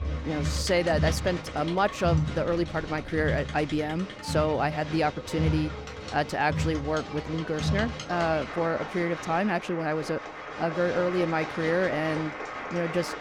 you know, say that I spent uh, much of the early part of my career at IBM, so I had the opportunity. Uh, to actually work with Lou Gerstner uh, for a period of time, actually, when I was a, a, very early in my career. and you know, just